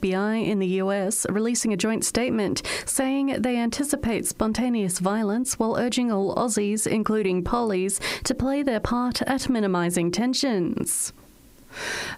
in the US releasing a joint statement saying they anticipate spontaneous violence while urging all Aussies, including Pollys, to play their part at minimizing tensions.